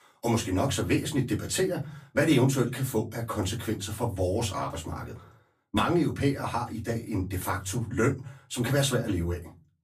og måske nok så væsentligt debattere, hvad det eventuelt kan få af konsekvenser for vores arbejdsmarked. Mange europæer har i dag en de facto løn, som kan være svær at leve af.